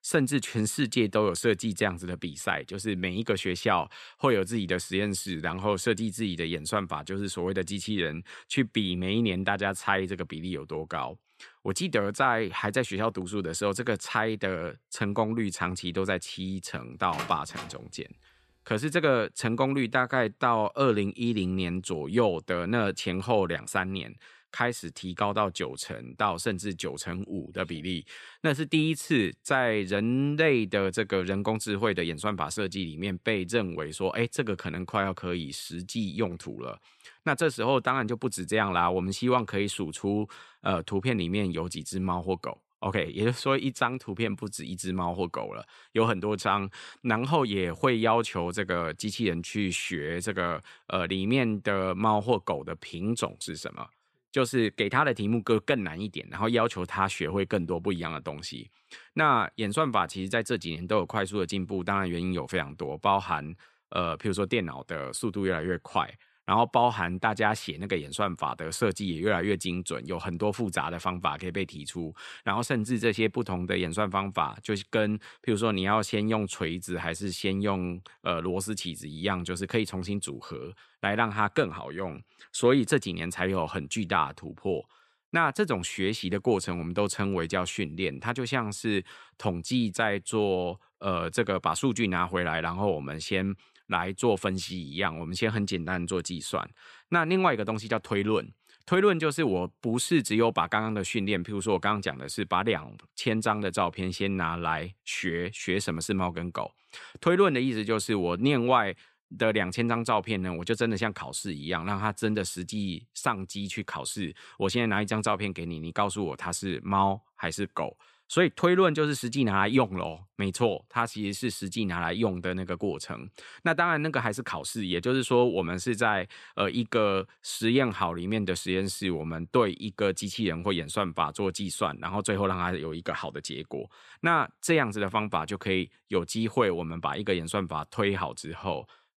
甚至全世界都有设计这样子的比赛，就是每一个学校会有自己的实验室，然后设计自己的演算法，就是所谓的机器人去比每一年大家猜这个比例有多高。我记得在还在学校读书的时候，这个猜的成功率长期都在七成到八成中间，可是这个成功率大概到二零一零年左右的那前后两三年。开始提高到九成到甚至九成五的比例，那是第一次在人类的这个人工智慧的演算法设计里面被认为说，哎、欸，这个可能快要可以实际用途了。那这时候当然就不止这样啦，我们希望可以数出呃图片里面有几只猫或狗，OK，也就是说一张图片不止一只猫或狗了，有很多张，然后也会要求这个机器人去学这个呃里面的猫或狗的品种是什么。就是给他的题目更更难一点，然后要求他学会更多不一样的东西。那演算法其实在这几年都有快速的进步，当然原因有非常多，包含呃，譬如说电脑的速度越来越快。然后包含大家写那个演算法的设计也越来越精准，有很多复杂的方法可以被提出。然后甚至这些不同的演算方法就，就是跟譬如说你要先用锤子还是先用呃螺丝起子一样，就是可以重新组合来让它更好用。所以这几年才有很巨大的突破。那这种学习的过程，我们都称为叫训练。它就像是统计在做呃这个把数据拿回来，然后我们先。来做分析一样，我们先很简单做计算。那另外一个东西叫推论，推论就是我不是只有把刚刚的训练，譬如说我刚刚讲的是把两千张的照片先拿来学，学什么是猫跟狗。推论的意思就是，我念外的两千张照片呢，我就真的像考试一样，让它真的实际上机去考试。我现在拿一张照片给你，你告诉我它是猫还是狗。所以推论就是实际拿来用咯，没错，它其实是实际拿来用的那个过程。那当然，那个还是考试，也就是说，我们是在呃一个实验好里面的实验室，我们对一个机器人或演算法做计算，然后最后让它有一个好的结果。那这样子的方法就可以有机会，我们把一个演算法推好之后